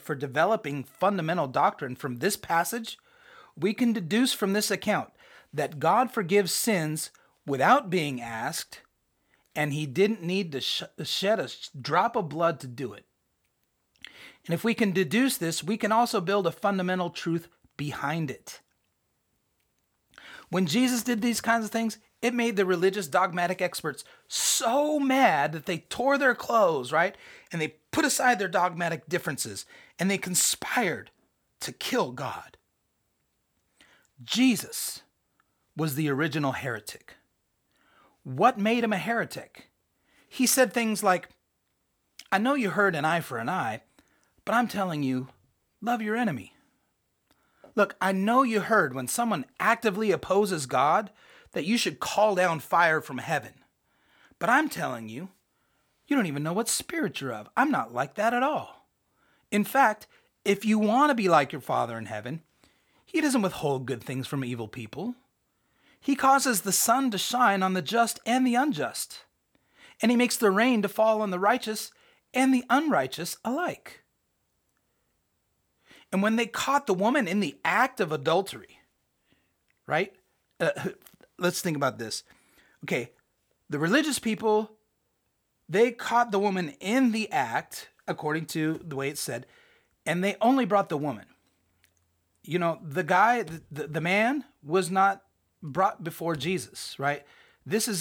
for developing fundamental doctrine from this passage, we can deduce from this account that God forgives sins without being asked, and He didn't need to sh- shed a sh- drop of blood to do it. And if we can deduce this, we can also build a fundamental truth behind it. When Jesus did these kinds of things, it made the religious dogmatic experts so mad that they tore their clothes, right? And they put aside their dogmatic differences and they conspired to kill God. Jesus was the original heretic. What made him a heretic? He said things like, I know you heard an eye for an eye, but I'm telling you, love your enemy. Look, I know you heard when someone actively opposes God. That you should call down fire from heaven. But I'm telling you, you don't even know what spirit you're of. I'm not like that at all. In fact, if you want to be like your Father in heaven, He doesn't withhold good things from evil people. He causes the sun to shine on the just and the unjust, and He makes the rain to fall on the righteous and the unrighteous alike. And when they caught the woman in the act of adultery, right? Uh, Let's think about this. Okay, the religious people they caught the woman in the act according to the way it said and they only brought the woman. You know, the guy the, the, the man was not brought before Jesus, right? This